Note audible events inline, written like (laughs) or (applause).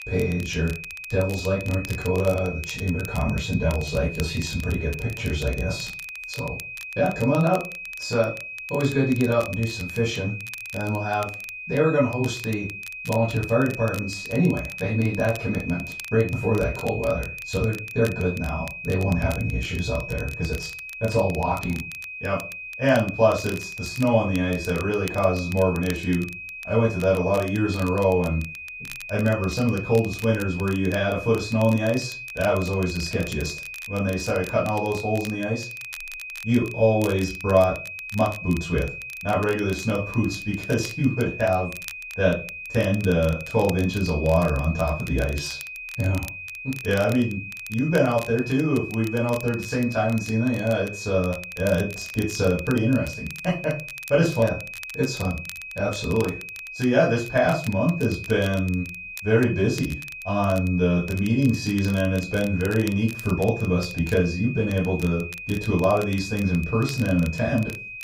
page or Devil's Lake, North Dakota, the Chamber of Commerce in Devil's Lake, you'll see some pretty good pictures, I guess. So. Yeah, come on out. It's uh, always good to get out and do some fishing. And we'll have they were going to host the volunteer fire departments anyway. They made that commitment right before that cold weather. So they're they're good now. They won't have any issues out there because it's it's all walking. Yep. And plus it's the snow on the ice that really causes more of an issue. I went to that a lot of years in a row and I remember some of the coldest winters where you had a foot of snow on the ice. That was always the sketchiest when they started cutting all those holes in the ice. You always brought muck boots with, not regular snow boots, because you would have that ten to twelve inches of water on top of the ice. Yeah, (laughs) yeah. I mean, you've been out there too. If we've been out there at the same time and seen that, yeah, it's uh, yeah, it gets uh, pretty interesting. (laughs) but it's fun. Yeah, it's fun. Absolutely. So yeah, this past month has been very busy on the the meeting season, and it's been very unique for both of us because you've been able to get to a lot of these things in person and attend